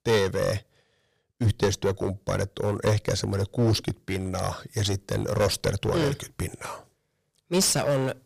tv yhteistyökumppanit on ehkä semmoinen 60 pinnaa ja sitten roster tuo mm. pinnaa. Missä on